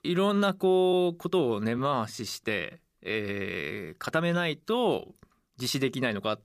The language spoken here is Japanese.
いろんなこ,うことを根回しして。えー、固めないと実施できないのか